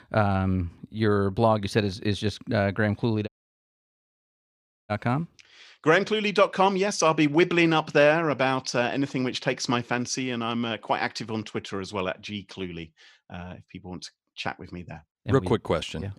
your blog you said is, is just uh, com. GrantCluely.com. Yes, I'll be wibbling up there about uh, anything which takes my fancy, and I'm uh, quite active on Twitter as well at GCluely. Uh, if people want to chat with me there. And Real we, quick question: